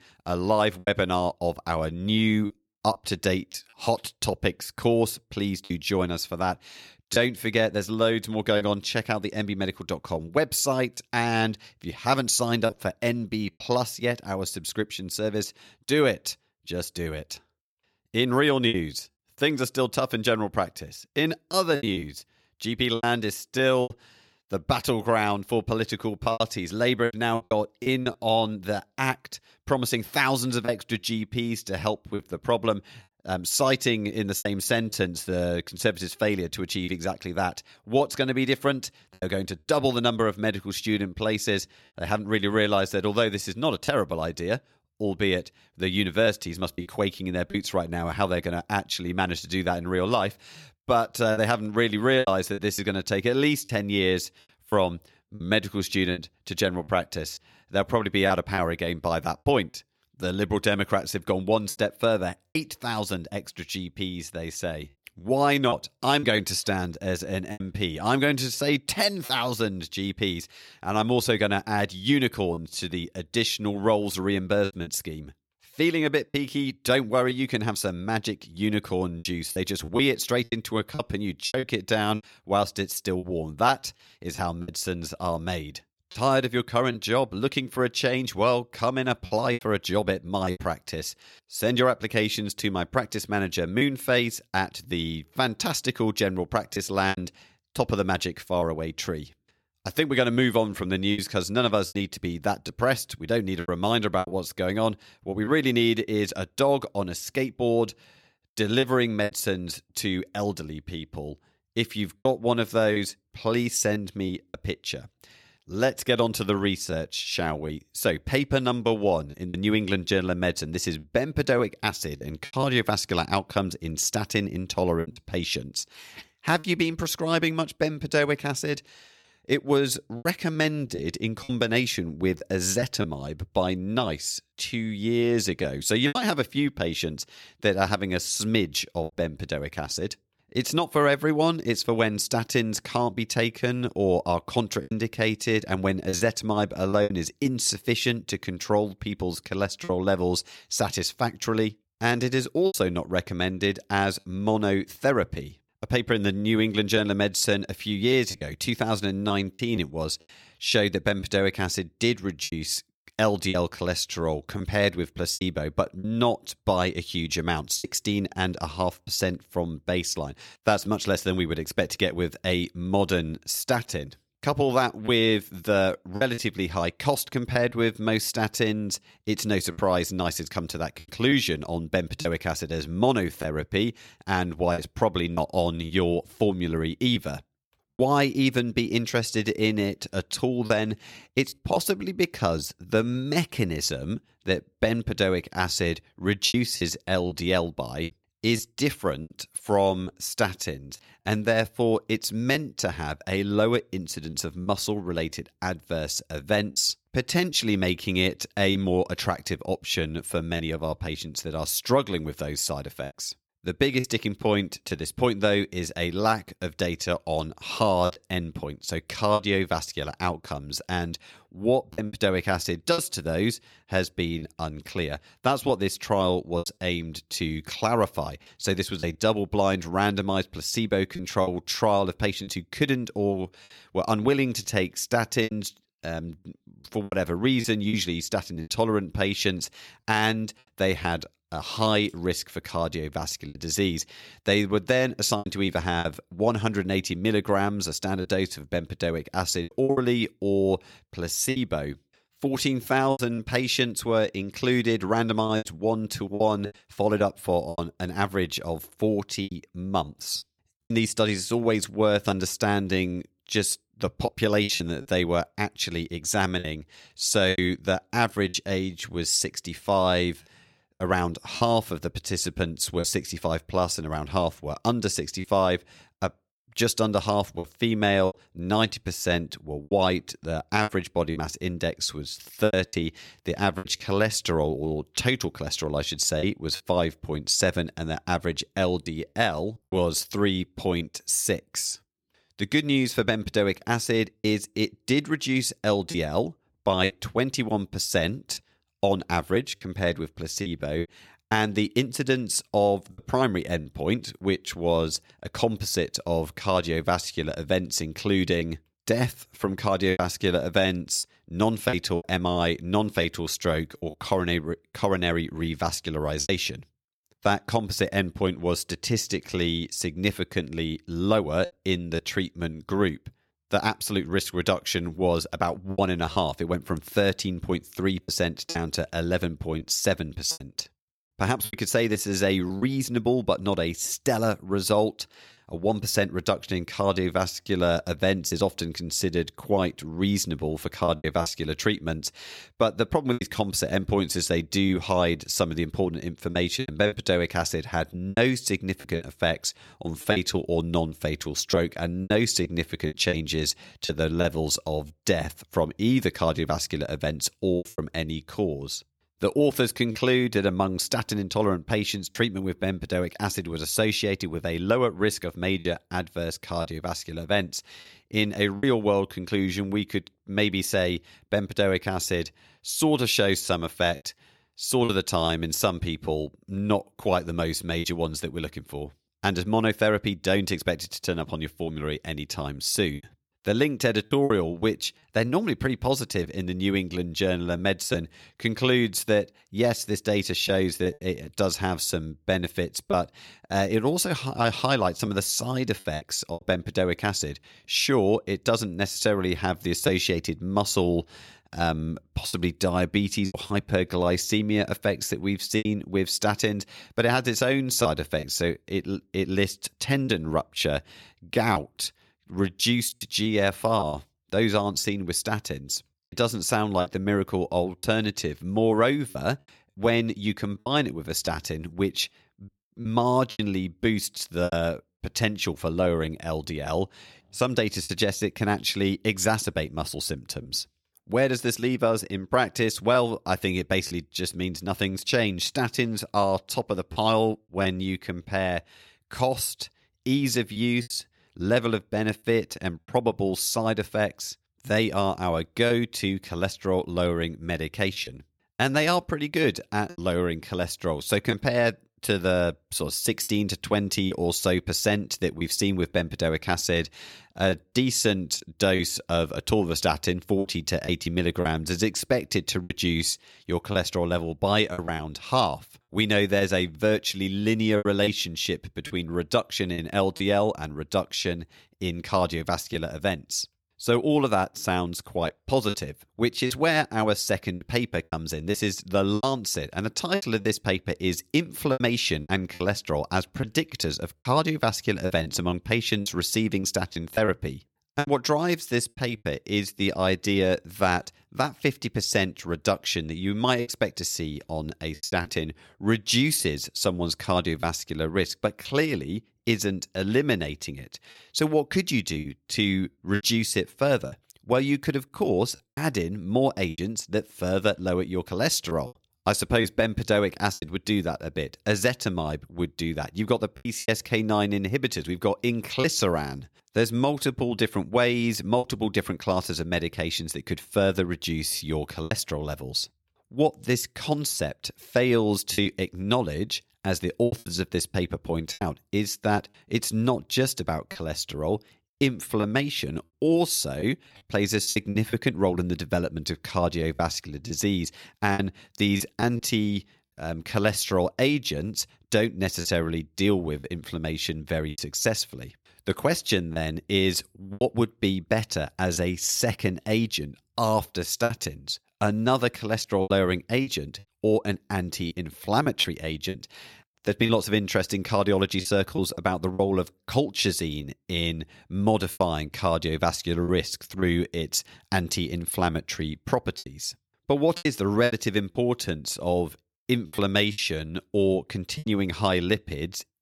a live webinar of our new up to date hot topics course. Please do join us for that. Don't forget, there's loads more going on. Check out the mbmedical.com website. And if you haven't signed up for NB Plus yet, our subscription service, do it. Just do it. In real news, things are still tough in general practice. In other news, GP land is still. The battleground for political parties. Labour has now got in on the act, promising thousands of extra GPs to help with the problem, um, citing in the same sentence the Conservatives' failure to achieve exactly that. What's going to be different? They're going to double the number of medical student places. They haven't really realised that, although this is not a terrible idea, albeit the universities must be quaking in their boots right now, how they're going to actually manage to do that in real life. But uh, they haven't really realised that this is going to take at least 10 years. From medical student to general practice. They'll probably be out of power again by that point. The Liberal Democrats have gone one step further 8,000 extra GPs, they say. Why not? I'm going to stand as an MP. I'm going to say 10,000 GPs. And I'm also going to add unicorns to the additional roles reimbursement scheme. Feeling a bit peaky? Don't worry, you can have some magic unicorn juice. They just wee it straight into a cup and you choke it down whilst it's still warm. That is how medicines are made. Tired of your current job? Looking for a change? Well, come and apply for a job at my practice. Send your applications to my practice manager, Moonface, at the fantastical general practice land, top of the magic faraway tree. I think we're going to move on from the news because none of us need to be that depressed. We don't need a reminder about what's going on. What we really need is a dog on a skateboard delivering medicines to elderly people. If you've got one of those, please send me a picture. Let's get on to the research, shall we? So, paper number one in the New England Journal of Medicine. This is Bempadoic Acid and Cardiovascular Outcomes in Statin Intolerant Patients. Have you been prescribing much bempadoic acid? It was recommended in combination with ezetimibe by NICE two years ago. So you might have a few patients that are having a smidge of benpidoic acid. It's not for everyone. It's for when statins can't be taken or are contraindicated and when ezetimibe alone is insufficient to control people's cholesterol levels satisfactorily. And it is also not recommended as monotherapy. A paper in the New England Journal of Medicine a few years ago, 2019 it was, showed that bempidoic acid did reduce LDL cholesterol compared with placebo, but not by a huge amount, 16.5% from baseline. That's much less than we would expect to get with a modern statin. Couple that with the relatively high cost compared with most statins. It's no surprise NICE has come to that conclusion on benpedoic acid as monotherapy and why it's probably not on your formulary either. Why even be interested in it at all then? It's possibly because the mechanism that benpedoic acid reduces LDL by. Is different from statins, and therefore it's meant to have a lower incidence of muscle related adverse events, potentially making it a more attractive option for many of our patients that are struggling with those side effects the biggest sticking point to this point though is a lack of data on hard endpoints so cardiovascular outcomes and what benpidoic acid does to those has been unclear that's what this trial was aimed to clarify so this was a double-blind randomized placebo-controlled trial of patients who couldn't or were unwilling to take statins um, for whatever reason usually statin intolerant patients and they had a high risk for cardiovascular disease. They were then assigned to either have 180 milligrams, a standard dose of bempidoic acid orally, or placebo. Fourteen thousand patients were included, randomized one to one, followed up for on an average of 40 months. In these studies, it's always worth understanding just the population that they were actually examining. So the average age was 65 around half of the participants were 65 plus and around half were under 65 uh, just under half were female 90% were white the average body mass index was 30 the average cholesterol or total cholesterol i should say was 5.7 and the average ldl was 3.6 the good news for benpidoic acid is it did reduce ldl by 21% on average, compared with placebo, and the incidence of the primary endpoint, which was a composite of cardiovascular events, including death from cardiovascular events, non fatal MI, non fatal stroke, or coronary, coronary revascularization. That composite endpoint was statistically significantly lower in the treatment group. The absolute risk reduction was about one and a half. It went from 13.3% down to 11.7%. Perhaps we could say this is a reasonable but not a stellar result a 1% reduction in cardiovascular events is often considered quite reasonable for cardiovascular treatment but the problem with these composite endpoints is they do hide some of the important information and bempetoidic acid had no significant effects on fatal or non-fatal stroke and no significant changes to the levels of death from either cardiovascular events or from any cause the authors conclude that among statin intolerant patients treatment with benpidoic acid was associated with a lower risk of major adverse cardiovascular events. in a real world conclusion we could maybe say benpidoic acid sort of shows some effect sort of the time in some people not quite the most major ones that we're looking for and as monotherapy don't expect it to turn up on your formulary anytime soon. The linked editorial, which they're normally pretty positive in the New England Journal of Medicine, concludes that yes, this data shows that it does have some benefits, but uh, it also hi- highlights some of the side effects of benpedoic acid. Sure, it doesn't necessarily have the associated muscle, um, possibly diabetes or hyperglycemia effects that we've seen with statins, but it has its own side effects. So it, it lists tendon rupture, gout. Reduced GFR, those aren't seen with statins. It doesn't sound like the miracle alternative. Moreover, when you combine it with a statin, which marginally boosts the potential for lowering LDL, some data suggests it can actually exacerbate muscle symptoms. Where does this leave us in practice? Well, I think it basically just means nothing's changed. Statins are top of the pile when you compare cost, ease of use, Level of benefit and probable side effects, they are our go to cholesterol lowering medication, and they are pretty good at lowering cholesterol. So, compare to the sort of 16 to 20 or so percent that we've seen with benpidoic acid a decent dose of atorvastatin 40 to 80 milligrams is expected to reduce your cholesterol level by around half we know there's a virtually linear relationship between reduction in ldl and reduction in cardiovascular events so, all of that sounds quite positive, which is where our second paper comes in. This is The Lancet, and the title of this paper is Inflammation and Cholesterol as Predictors of Cardiovascular Events Among Patients Receiving Statin Therapy. And what drives this paper is the idea that that 50% reduction that you might expect to see on a statin reduces someone's cardiovascular risk but clearly isn't eliminating it. So what could you do to reduce it further? Well, you could of course add in more agents that further lower your cholesterol I suppose benpidoic acid would do that a bit. Azetamide would do that. You've got the PCSK9 inhibitors. We've got inclisiran. There's multiple different ways, multiple different classes of medications that could further reduce your cholesterol levels. What this concept fails to acknowledge, as the authors of this paper point out, is that it's not just about cholesterol. Inflammation also plays a significant role in the development of cardiovascular disease, and these anti cholesterol agents don't necessarily deal with inflammation very successfully. The question then is what would be better as a second agent after statins another cholesterol lowering agent or an anti inflammatory agent? There's been lots of interest in cardiology circles about the role of colchazine in modifying cardiovascular risk through its anti inflammatory properties. But what is the relative importance of inflammation or continuing high lipids